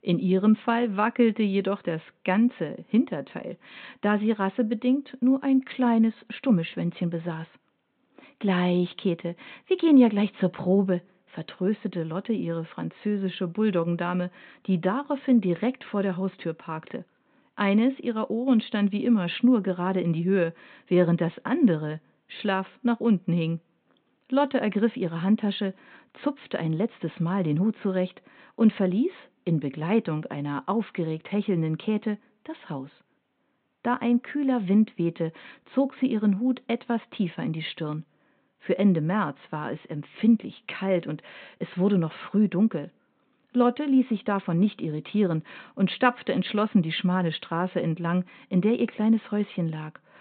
In ihrem Fall wackelte jedoch das ganze Hinterteil, da sie rassebedingt nur ein kleines stummes Schwänzchen besaß. Gleich, Käthe, wir gehen ja gleich zur Probe. vertröstete Lotte ihre französische Bulldoggendame, die daraufhin direkt vor der Haustür parkte. Eines ihrer Ohren stand wie immer schnurgerade in die Höhe, während das andere Schlaf nach unten hing. Lotte ergriff ihre Handtasche, zupfte ein letztes Mal den Hut zurecht und verließ in Begleitung einer aufgeregt hechelnden Käthe das Haus. Da ein kühler Wind wehte, zog sie ihren Hut etwas tiefer in die Stirn. Für Ende März war es empfindlich kalt und es wurde noch früh dunkel. Lotte ließ sich davon nicht irritieren und stapfte entschlossen die schmale Straße entlang, in der ihr kleines Häuschen lag.